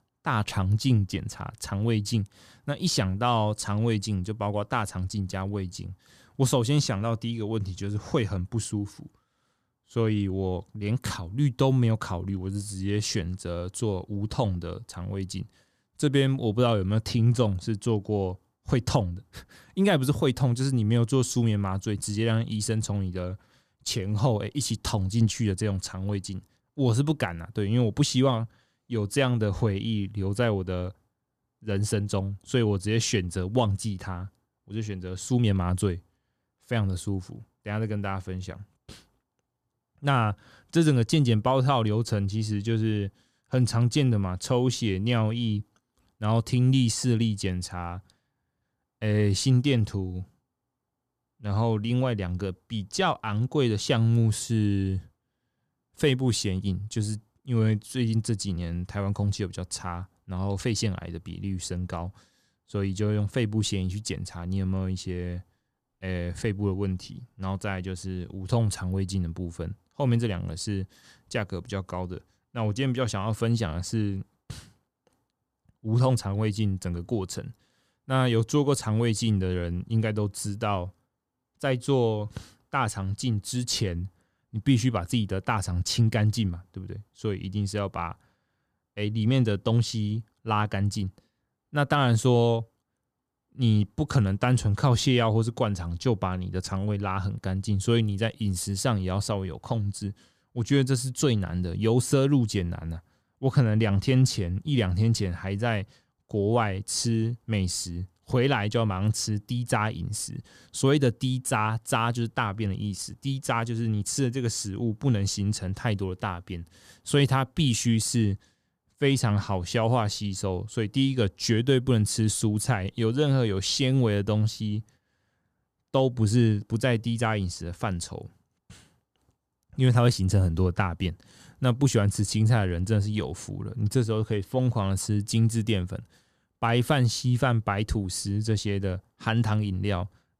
大肠镜检查、肠胃镜，那一想到肠胃镜，就包括大肠镜加胃镜，我首先想到第一个问题就是会很不舒服，所以我连考虑都没有考虑，我是直接选择做无痛的肠胃镜。这边我不知道有没有听众是做过会痛的，应该不是会痛，就是你没有做睡眠麻醉，直接让医生从你的前后诶一起捅进去的这种肠胃镜，我是不敢啊，对，因为我不希望。有这样的回忆留在我的人生中，所以我直接选择忘记它。我就选择舒眠麻醉，非常的舒服。等一下再跟大家分享。那这整个健检包套流程其实就是很常见的嘛，抽血、尿液，然后听力、视力检查，诶，心电图，然后另外两个比较昂贵的项目是肺部显影，就是。因为最近这几年台湾空气又比较差，然后肺腺癌的比例升高，所以就用肺部显影去检查你有没有一些呃、欸、肺部的问题。然后再來就是无痛肠胃镜的部分，后面这两个是价格比较高的。那我今天比较想要分享的是无痛肠胃镜整个过程。那有做过肠胃镜的人应该都知道，在做大肠镜之前。你必须把自己的大肠清干净嘛，对不对？所以一定是要把诶、欸、里面的东西拉干净。那当然说，你不可能单纯靠泻药或是灌肠就把你的肠胃拉很干净。所以你在饮食上也要稍微有控制。我觉得这是最难的，由奢入俭难呐、啊。我可能两天前一两天前还在国外吃美食。回来就要马上吃低渣饮食。所谓的低渣，渣就是大便的意思。低渣就是你吃的这个食物不能形成太多的大便，所以它必须是非常好消化吸收。所以第一个绝对不能吃蔬菜，有任何有纤维的东西都不是不在低渣饮食的范畴，因为它会形成很多的大便。那不喜欢吃青菜的人真的是有福了，你这时候可以疯狂的吃精致淀粉。白饭、稀饭、白吐司这些的含糖饮料